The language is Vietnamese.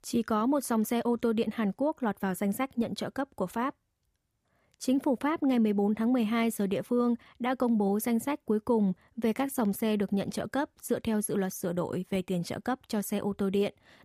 Chỉ có một dòng xe ô tô điện Hàn Quốc lọt vào danh sách nhận trợ cấp của Pháp Chính phủ Pháp ngày 14 tháng 12 giờ địa phương đã công bố danh sách cuối cùng về các dòng xe được nhận trợ cấp dựa theo dự luật sửa đổi về tiền trợ cấp cho xe ô tô điện,